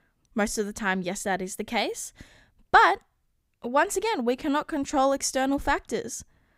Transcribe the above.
Most of the time, yes, that is the case. But once again, we cannot control external factors,